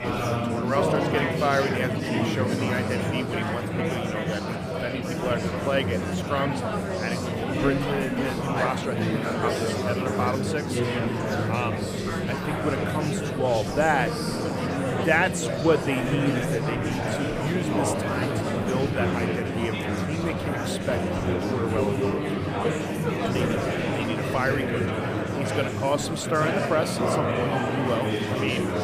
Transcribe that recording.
When when Tortorella starts getting fired and he has a team showing the identity, when he wants people, you know, that means defending people after the play, getting in scrums, adding a little more grit to, the, to you know, the roster, I think we could probably see that in our bottom six. Um, I think when it comes to all of that, that's what they need, is that they need to use this time to build that identity of the team they can expect under Tortorella going forward and they need yeah. that and they need a fiery coach. He's going to cause some stir in the press at some point. He will. I mean,